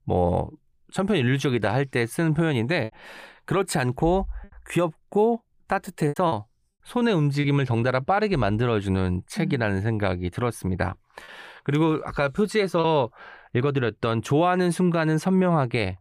뭐 천편일률적이다 할때 쓰는 표현인데 그렇지 않고 귀엽고 따뜻해서 손의 움직임을 덩달아 빠르게 만들어주는 책이라는 생각이 들었습니다 그리고 아까 표지에서 읽어드렸던 좋아하는 순간은 선명하게